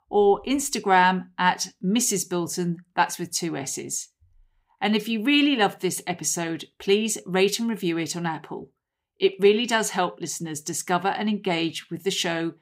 or Instagram at Mrs. Bilton, that's with two S's. And if you really loved this episode, please rate and review it on Apple. It really does help listeners discover and engage with the show